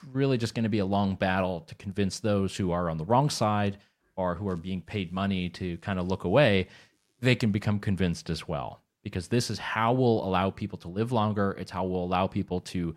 really just gonna be a long battle to convince those who are on the wrong side or who are being paid money to kind of look away, they can become convinced as well. Because this is how we'll allow people to live longer. It's how we'll allow people to